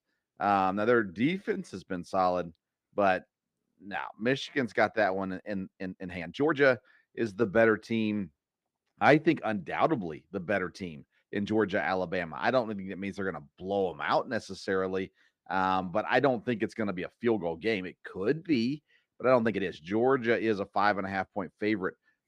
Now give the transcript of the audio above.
Um, now their defense has been solid, but now Michigan's got that one in in in hand. Georgia is the better team. I think undoubtedly the better team in Georgia, Alabama. I don't think that means they're going to blow them out necessarily, um, but I don't think it's going to be a field goal game. It could be. But I don't think it is. Georgia is a five and a half point favorite